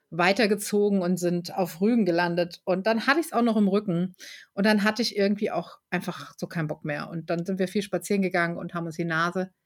weitergezogen und sind auf Rügen gelandet. Und dann hatte ich es auch noch im Rücken. Und dann hatte ich irgendwie auch einfach so keinen Bock mehr. Und dann sind wir viel spazieren gegangen und haben uns die Nase,